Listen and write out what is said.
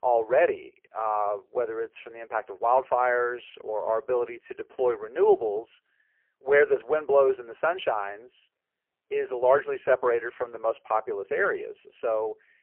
already, uh, whether it's from the impact of wildfires or our ability to deploy renewables, where the wind blows and the sun shines, is largely separated from the most populous areas. So